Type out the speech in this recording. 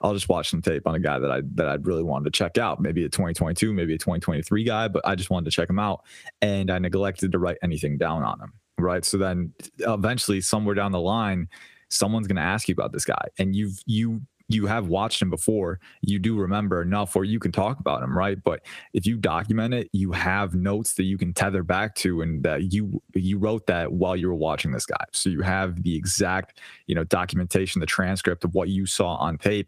just watch some tape on a guy that i that i'd really wanted to check out maybe a 2022 maybe a 2023 guy but i just wanted to check him out and i neglected to write anything down on him right so then eventually somewhere down the line someone's going to ask you about this guy and you've you You have watched him before, you do remember enough where you can talk about him, right? But if you document it, you have notes that you can tether back to and that you you wrote that while you were watching this guy. So you have the exact, you know, documentation, the transcript of what you saw on